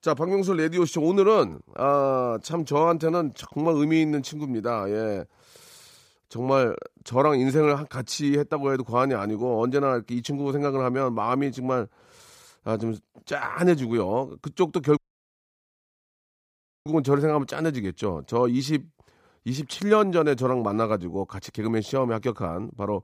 자 박명수 레디오 씨 오늘은 아참 저한테는 정말 의미 있는 친구입니다 예 정말 저랑 인생을 같이 했다고 해도 과언이 아니고 언제나 이친구고 생각을 하면 마음이 정말 아좀 짠해지고요 그쪽도 결국은 저를 생각하면 짠해지겠죠 저20 27년 전에 저랑 만나가지고 같이 개그맨 시험에 합격한 바로